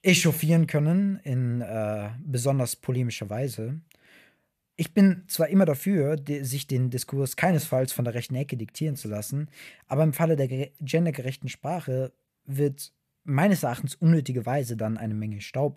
echauffieren können in äh, besonders polemischer Weise. Ich bin zwar immer dafür, sich den Diskurs keinesfalls von der rechten Ecke diktieren zu lassen, aber im Falle der gendergerechten Sprache wird meines Erachtens unnötigerweise dann eine Menge Staub